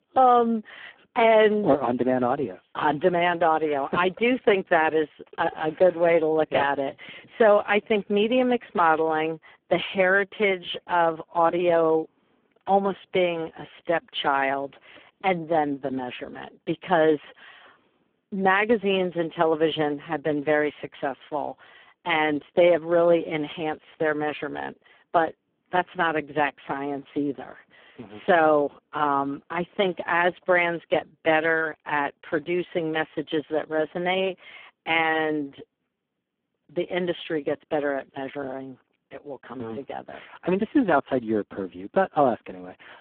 um and or on demand audio on demand audio i do think that is a, a good way to look yeah. at it so i think media mix modeling the heritage of audio almost being a stepchild and then the measurement because magazines and television have been very successful and they have really enhanced their measurement but that's not exact science either. Mm-hmm. So, um, I think as brands get better at producing messages that resonate and the industry gets better at measuring, it will come mm-hmm. together. I mean, this is outside your purview, but I'll ask anyway.